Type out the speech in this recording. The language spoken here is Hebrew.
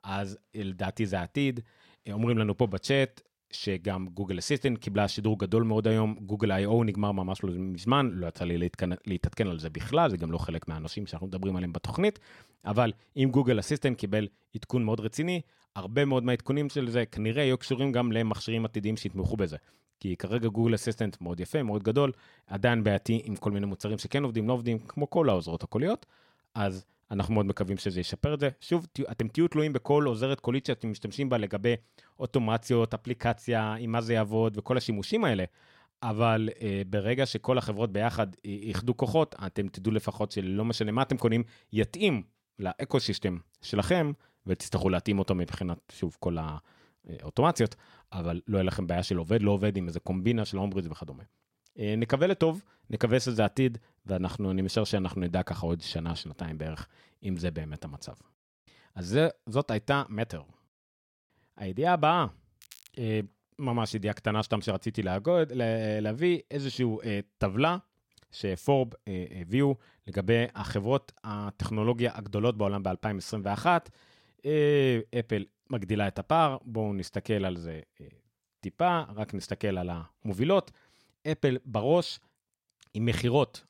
אז לדעתי זה העתיד אומרים לנו פה בצ'אט. שגם גוגל אסיסטנט קיבלה שידור גדול מאוד היום גוגל איי או נגמר ממש לא מזמן לא יצא לי להתקן, להתעדכן על זה בכלל זה גם לא חלק מהאנושים שאנחנו מדברים עליהם בתוכנית. אבל אם גוגל אסיסטנט קיבל עדכון מאוד רציני הרבה מאוד מהעדכונים של זה כנראה היו קשורים גם למכשירים עתידיים שיתמכו בזה. כי כרגע גוגל אסיסטנט מאוד יפה מאוד גדול עדיין בעייתי עם כל מיני מוצרים שכן עובדים לא עובדים כמו כל העוזרות הקוליות אז. אנחנו מאוד מקווים שזה ישפר את זה שוב אתם תהיו תלויים בכל עוזרת קולית שאתם משתמשים בה לגבי אוטומציות אפליקציה עם מה זה יעבוד וכל השימושים האלה. אבל אה, ברגע שכל החברות ביחד ייחדו כוחות אתם תדעו לפחות שלא משנה מה אתם קונים יתאים לאקו סיסטם שלכם ותצטרכו להתאים אותו מבחינת שוב כל האוטומציות אבל לא יהיה לכם בעיה של עובד לא עובד עם איזה קומבינה של הומברידס וכדומה. נקווה לטוב, נקווה שזה עתיד, ואני משער שאנחנו נדע ככה עוד שנה, שנתיים בערך, אם זה באמת המצב. אז זה, זאת הייתה מטר. הידיעה הבאה, ממש ידיעה קטנה שם, שרציתי להגוד, להביא איזושהי טבלה שפורב הביאו לגבי החברות הטכנולוגיה הגדולות בעולם ב-2021. אפל מגדילה את הפער, בואו נסתכל על זה טיפה, רק נסתכל על המובילות. אפל בראש עם מכירות,